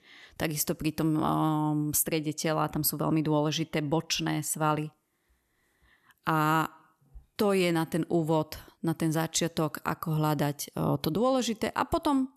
Takisto pri tom e, strede tela tam sú veľmi dôležité bočné svaly. A to je na ten úvod, na ten začiatok, ako hľadať o, to dôležité. A potom